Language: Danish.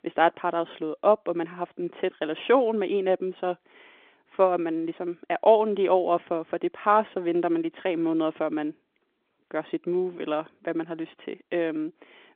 hvis der er et par, der er slået op, og man har haft en tæt relation med en af dem, så for at man ligesom er ordentlig over for, for det par, så venter man de tre måneder, før man gør sit move, eller hvad man har lyst til.